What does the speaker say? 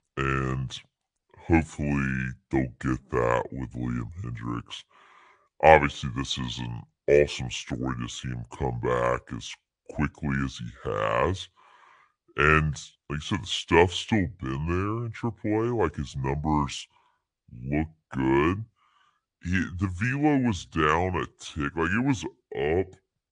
And hopefully, they'll get that with Liam Hendricks. Obviously, this is an awesome story to see him come back as quickly as he has, and like you said, the stuff's still been there in AAA. Like his numbers look good. He, the velo was down a tick. Like it was up